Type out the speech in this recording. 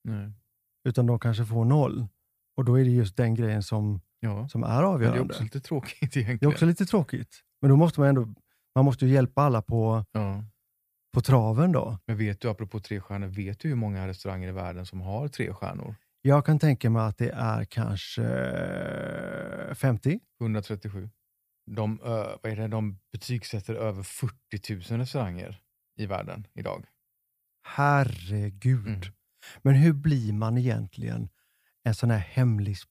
Utan de kanske får noll. Och Då är det just den grejen som, ja. som är avgörande. Men det, är också lite tråkigt egentligen. det är också lite tråkigt. Men då måste man, ändå, man måste ju hjälpa alla på, ja. på traven. Då. Men vet du apropå tre stjärnor, vet du hur många restauranger i världen som har tre stjärnor? Jag kan tänka mig att det är kanske äh, 50. 137. De, äh, vad är det? De betygsätter över 40 000 restauranger i världen idag. Herregud. Mm. Men hur blir man egentligen en sån här hemlig